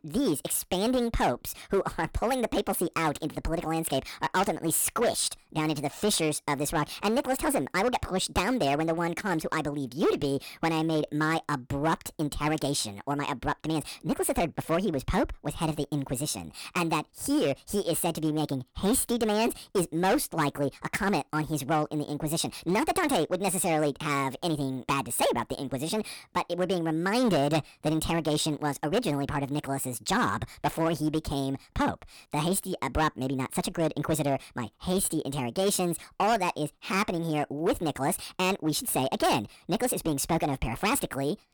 these expanding popes who are pulling the papacy out into the political landscape are ultimately squished Down into the fissures of this rock. And Nicholas tells him, I will get pushed down there when the one comes who I believed you to be when I made my abrupt interrogation or my abrupt demands. Nicholas III, before he was Pope, was head of the Inquisition. And that here he is said to be making hasty demands is most likely a comment on his role in the Inquisition. Not that Dante would necessarily have anything bad to say about. The Inquisition, but we're being reminded that interrogation was originally part of Nicholas's job before he became Pope. The hasty, abrupt, maybe not such a good inquisitor, my hasty interrogations, all of that is happening here with Nicholas. And we should say again, Nicholas is being spoken of paraphrastically